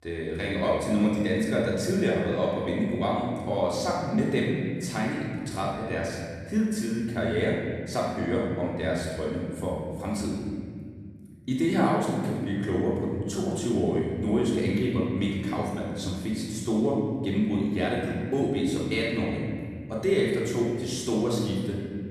øh, ringe op til nogle af de danskere, der tidligere har været op og vinde i programmet, og sammen med dem tegne et portræt af deres hidtidige karriere, samt høre om deres drømme for fremtiden. I det her afsnit kan du blive klogere på den 22-årige nordjyske angriber Mikkel Kaufmann, som fik sit store gennembrud i Hjerteklubben OB som 18-årig, og derefter tog det store skifte